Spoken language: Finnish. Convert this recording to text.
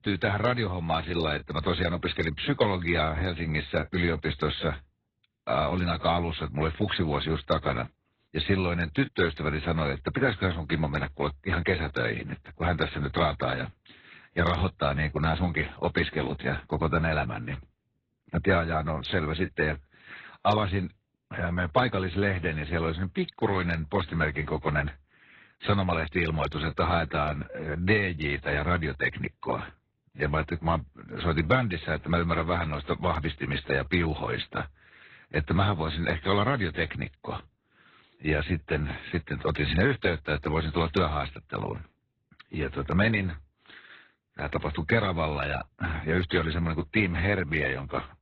tähän radiohommaan sillä, että mä tosiaan opiskelin psykologiaa Helsingissä yliopistossa. Äh, olin aika alussa, että mulla oli fuksivuosi just takana. Ja silloinen tyttöystäväni sanoi, että pitäisiköhän sun Kimo mennä kuulla ihan kesätöihin, että kun hän tässä nyt raataa ja ja rahoittaa niin kuin nämä sunkin opiskelut ja koko tämän elämän. Niin, että no, selvä sitten. Ja avasin meidän paikallislehden ja siellä oli sen pikkuruinen postimerkin kokoinen sanomalehti-ilmoitus, että haetaan dj ja radioteknikkoa. Ja mä kun mä soitin bändissä, että mä ymmärrän vähän noista vahvistimista ja piuhoista, että mähän voisin ehkä olla radioteknikko. Ja sitten, sitten otin sinne yhteyttä, että voisin tulla työhaastatteluun. Ja tuota, menin, Tämä tapahtui Keravalla ja, ja yhtiö oli semmoinen kuin Team Herbie, jonka